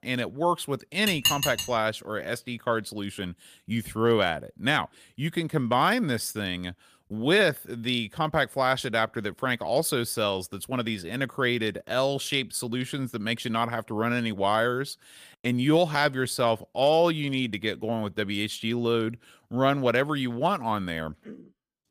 and it works with any compact flash or SD card solution you throw at it. Now, you can combine this thing with the compact flash adapter that frank also sells that's one of these integrated l-shaped solutions that makes you not have to run any wires and you'll have yourself all you need to get going with whg load run whatever you want on there